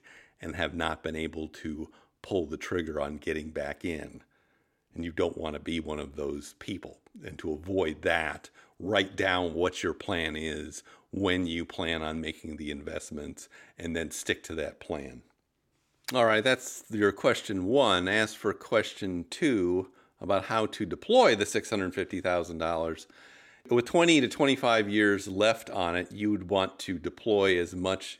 and have not been able to pull the trigger on getting back in and you don't want to be one of those people and to avoid that write down what your plan is when you plan on making the investments and then stick to that plan all right that's your question 1 as for question 2 about how to deploy the $650,000. With 20 to 25 years left on it, you would want to deploy as much